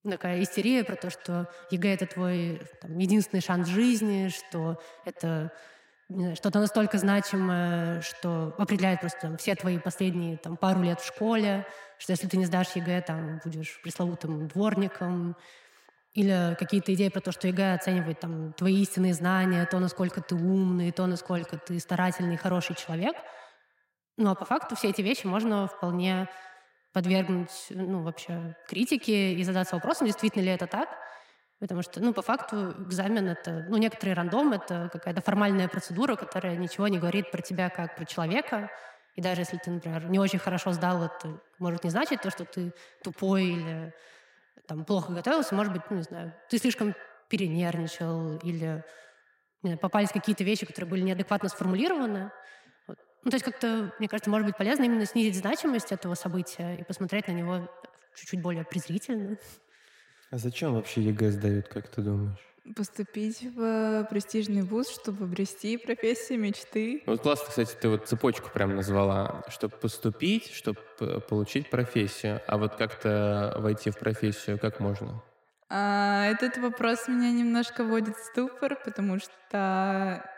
такая истерия про то, что ЕГЭ это твой там, единственный шанс в жизни, что это знаю, что-то настолько значимое, что определяет просто там, все твои последние там, пару лет в школе, что если ты не сдашь ЕГЭ, там будешь пресловутым дворником или какие-то идеи про то, что ЕГЭ оценивает там, твои истинные знания, то, насколько ты умный, то, насколько ты старательный, хороший человек. Ну, а по факту все эти вещи можно вполне подвергнуть, ну, вообще критике и задаться вопросом, действительно ли это так. Потому что, ну, по факту экзамен — это, ну, некоторые рандом, это какая-то формальная процедура, которая ничего не говорит про тебя как про человека. И даже если ты, например, не очень хорошо сдал, это может не значить то, что ты тупой или там, плохо готовился, может быть, ну, не знаю, ты слишком перенервничал, или не знаю, попались какие-то вещи, которые были неадекватно сформулированы. Вот. Ну, то есть как-то, мне кажется, может быть полезно именно снизить значимость этого события и посмотреть на него так, чуть-чуть более презрительно. А зачем вообще ЕГЭ сдают, как ты думаешь? поступить в престижный вуз, чтобы обрести профессию, мечты. Вот классно, кстати, ты вот цепочку прям назвала, чтобы поступить, чтобы получить профессию, а вот как-то войти в профессию, как можно? А этот вопрос меня немножко вводит в ступор, потому что